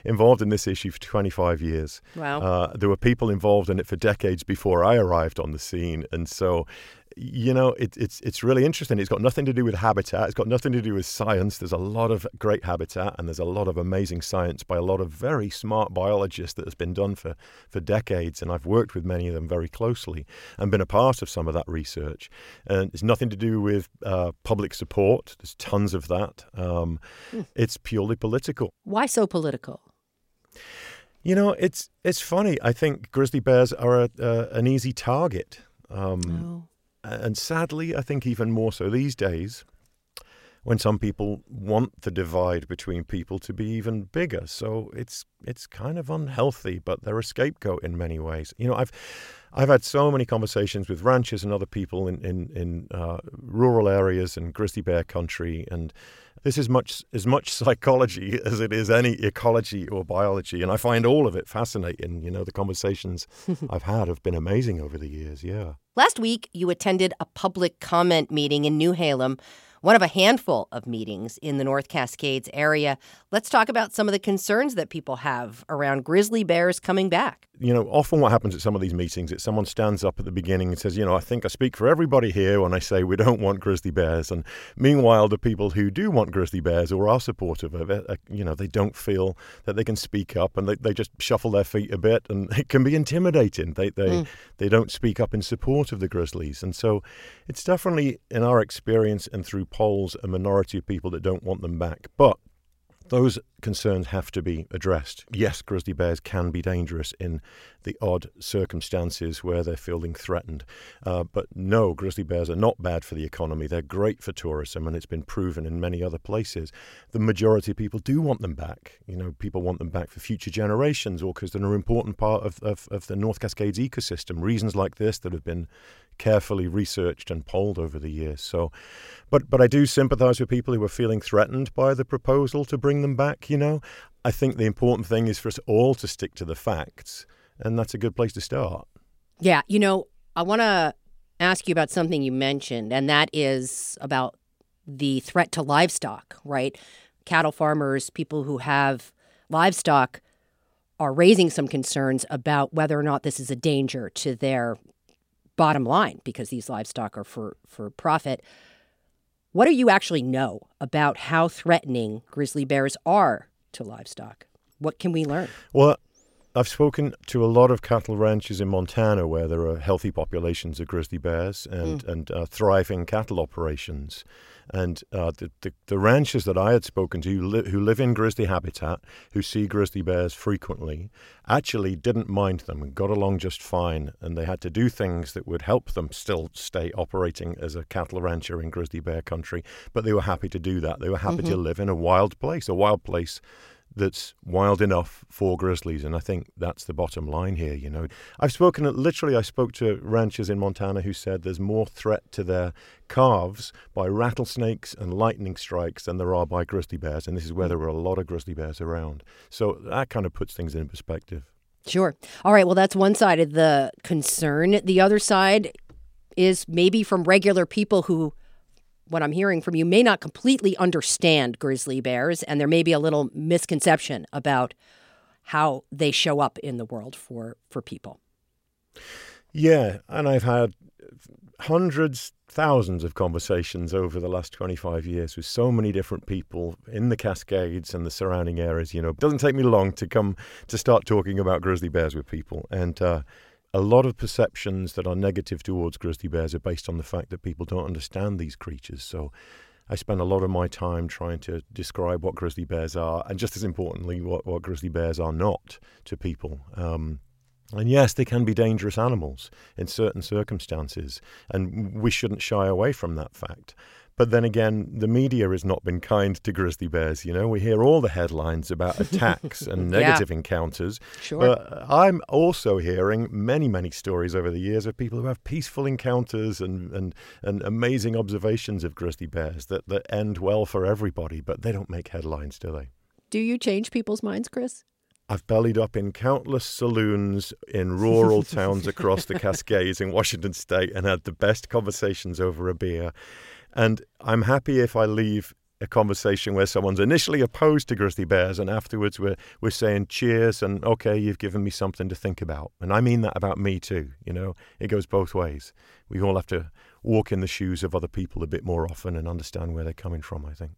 involved in this issue for 25 years. Wow. Uh, there were people involved in it for decades before I arrived on the scene. And so you know it it's it's really interesting it's got nothing to do with habitat it's got nothing to do with science there's a lot of great habitat and there's a lot of amazing science by a lot of very smart biologists that has been done for, for decades and i've worked with many of them very closely and been a part of some of that research and it's nothing to do with uh, public support there's tons of that um, mm. it's purely political why so political you know it's it's funny i think grizzly bears are a, uh, an easy target um oh. And sadly, I think even more so these days, when some people want the divide between people to be even bigger, so it's it's kind of unhealthy, but they're a scapegoat in many ways. You know I've. I've had so many conversations with ranchers and other people in, in, in uh, rural areas and grizzly bear country and this is much as much psychology as it is any ecology or biology and I find all of it fascinating. You know, the conversations I've had have been amazing over the years, yeah. Last week you attended a public comment meeting in New Halem, one of a handful of meetings in the North Cascades area. Let's talk about some of the concerns that people have around grizzly bears coming back. You know, often what happens at some of these meetings is someone stands up at the beginning and says, You know, I think I speak for everybody here when I say we don't want grizzly bears. And meanwhile, the people who do want grizzly bears or are supportive of it, you know, they don't feel that they can speak up and they, they just shuffle their feet a bit and it can be intimidating. They they, mm. they don't speak up in support of the grizzlies. And so it's definitely, in our experience and through polls, a minority of people that don't want them back. But those concerns have to be addressed yes grizzly bears can be dangerous in the odd circumstances where they're feeling threatened uh, but no grizzly bears are not bad for the economy they're great for tourism and it's been proven in many other places the majority of people do want them back you know people want them back for future generations or because they're an important part of, of, of the north cascades ecosystem reasons like this that have been carefully researched and polled over the years so but but i do sympathize with people who are feeling threatened by the proposal to bring them back, you know. I think the important thing is for us all to stick to the facts, and that's a good place to start. Yeah, you know, I want to ask you about something you mentioned, and that is about the threat to livestock, right? Cattle farmers, people who have livestock, are raising some concerns about whether or not this is a danger to their bottom line because these livestock are for, for profit. What do you actually know about how threatening grizzly bears are to livestock? What can we learn? Well, I've spoken to a lot of cattle ranches in Montana where there are healthy populations of grizzly bears and mm. and uh, thriving cattle operations and uh, the, the, the ranchers that i had spoken to who, li- who live in grizzly habitat who see grizzly bears frequently actually didn't mind them and got along just fine and they had to do things that would help them still stay operating as a cattle rancher in grizzly bear country but they were happy to do that they were happy mm-hmm. to live in a wild place a wild place that's wild enough for grizzlies, and I think that's the bottom line here. You know, I've spoken literally, I spoke to ranchers in Montana who said there's more threat to their calves by rattlesnakes and lightning strikes than there are by grizzly bears, and this is where there were a lot of grizzly bears around. So that kind of puts things in perspective, sure. All right, well, that's one side of the concern. The other side is maybe from regular people who what i'm hearing from you may not completely understand grizzly bears and there may be a little misconception about how they show up in the world for for people yeah and i've had hundreds thousands of conversations over the last 25 years with so many different people in the cascades and the surrounding areas you know it doesn't take me long to come to start talking about grizzly bears with people and uh a lot of perceptions that are negative towards grizzly bears are based on the fact that people don't understand these creatures. So, I spend a lot of my time trying to describe what grizzly bears are, and just as importantly, what, what grizzly bears are not to people. Um, and yes, they can be dangerous animals in certain circumstances, and we shouldn't shy away from that fact. But then again, the media has not been kind to Grizzly Bears, you know? We hear all the headlines about attacks and negative yeah. encounters. Sure. But I'm also hearing many, many stories over the years of people who have peaceful encounters and, and, and amazing observations of Grizzly Bears that, that end well for everybody, but they don't make headlines, do they? Do you change people's minds, Chris? I've bellied up in countless saloons in rural towns across the Cascades in Washington State and had the best conversations over a beer and i'm happy if i leave a conversation where someone's initially opposed to grizzly bears and afterwards we we're, we're saying cheers and okay you've given me something to think about and i mean that about me too you know it goes both ways we all have to walk in the shoes of other people a bit more often and understand where they're coming from i think